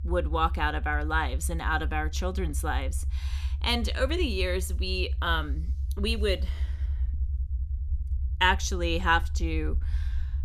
would walk out of our lives and out of our children's lives. And over the years, we um, we would actually have to